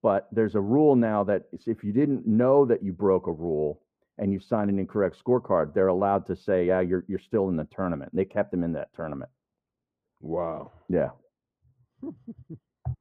but there's a rule now that if you didn't know that you broke a rule and you signed an incorrect scorecard, they're allowed to say yeah, you're you're still in the tournament. They kept him in that tournament. Wow. Yeah.